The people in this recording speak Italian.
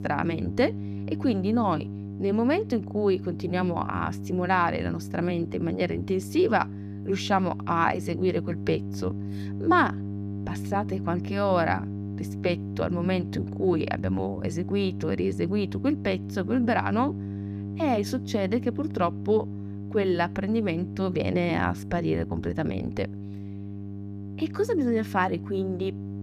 mente e quindi noi nel momento in cui continuiamo a stimolare la nostra mente in maniera intensiva riusciamo a eseguire quel pezzo, ma passate qualche ora rispetto al momento in cui abbiamo eseguito e rieseguito quel pezzo, quel brano, e succede che purtroppo quell'apprendimento viene a sparire completamente. E cosa bisogna fare quindi